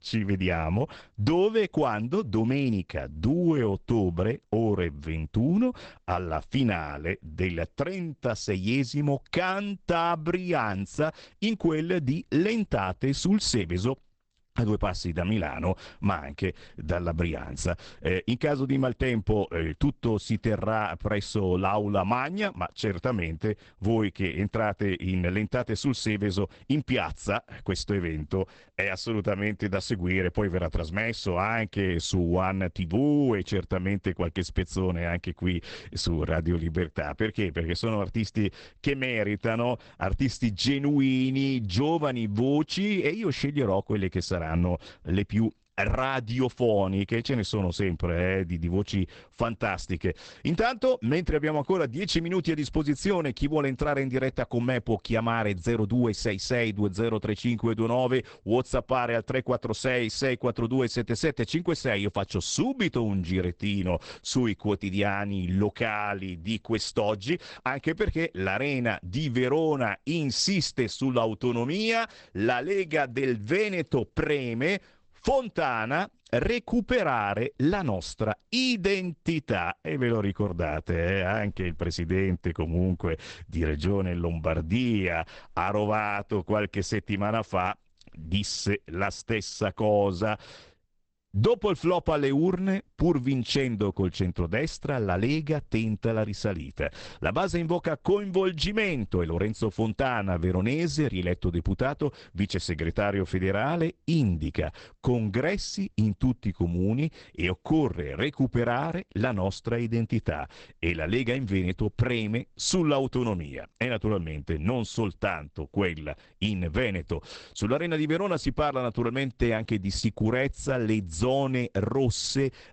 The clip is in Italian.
ci vediamo dove e quando domenica 2 ottobre ore 21 alla finale del 36esimo Cantabrianza in quella di Lentano sul Seveso. A due passi da Milano, ma anche dalla Brianza. Eh, in caso di maltempo, eh, tutto si terrà presso l'aula Magna, ma certamente voi che entrate in lentate sul Seveso in piazza, questo evento è assolutamente da seguire. Poi verrà trasmesso anche su One TV e certamente qualche spezzone anche qui su Radio Libertà. Perché? Perché sono artisti che meritano, artisti genuini, giovani voci e io sceglierò quelle che saranno hanno le più Radiofoniche ce ne sono sempre eh? di, di voci fantastiche. Intanto, mentre abbiamo ancora 10 minuti a disposizione, chi vuole entrare in diretta con me può chiamare 0266 203529, whatsappare al 346 642 7756. Io faccio subito un girettino sui quotidiani locali di quest'oggi. Anche perché l'arena di Verona insiste sull'autonomia, la Lega del Veneto preme. Fontana recuperare la nostra identità e ve lo ricordate eh? anche il presidente comunque di Regione Lombardia a Rovato qualche settimana fa disse la stessa cosa Dopo il flop alle urne, pur vincendo col centrodestra, la Lega tenta la risalita. La base invoca coinvolgimento e Lorenzo Fontana, veronese, rieletto deputato, vicesegretario federale, indica congressi in tutti i comuni e occorre recuperare la nostra identità e la Lega in Veneto preme sull'autonomia. E naturalmente non soltanto quella in Veneto, sull'arena di Verona si parla naturalmente anche di sicurezza, le Zone rosse,